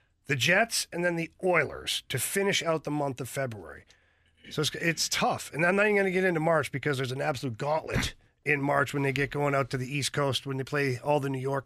the Jets, and then the Oilers to finish out the month of February. So it's, it's tough. And I'm not even going to get into March because there's an absolute gauntlet in March when they get going out to the East Coast when they play all the New